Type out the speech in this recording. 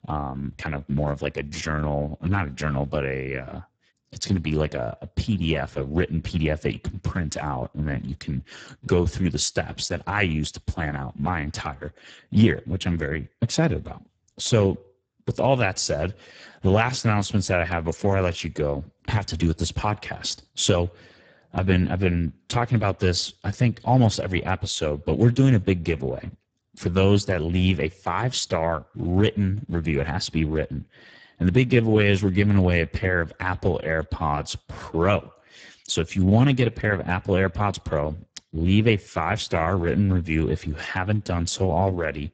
um kind of more of like a journal or not a journal but a uh, it's going to be like a, a PDF, a written PDF that you can print out, and then you can go through the steps that I use to plan out my entire year, which I'm very excited about. So, with all that said, the last announcements that I have before I let you go have to do with this podcast. So I've been I've been talking about this, I think almost every episode, but we're doing a big giveaway for those that leave a five-star written review. It has to be written. And the big giveaway is we're giving away a pair of Apple AirPods Pro. So if you want to get a pair of Apple AirPods Pro, leave a five star written review if you haven't done so already.